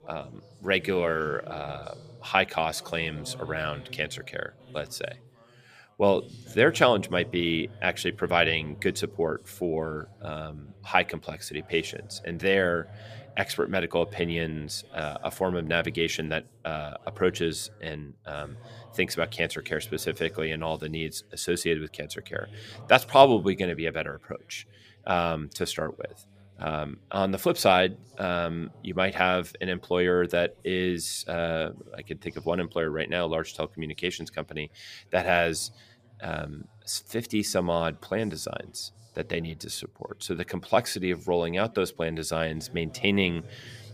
um, regular uh, high cost claims around cancer care, let's say. Well, their challenge might be actually providing good support for um, high complexity patients and their expert medical opinions, uh, a form of navigation that uh, approaches and um, thinks about cancer care specifically and all the needs associated with cancer care. That's probably going to be a better approach um, to start with. Um, on the flip side, um, you might have an employer that is, uh, I can think of one employer right now, a large telecommunications company that has um, 50 some odd plan designs that they need to support. So, the complexity of rolling out those plan designs, maintaining, you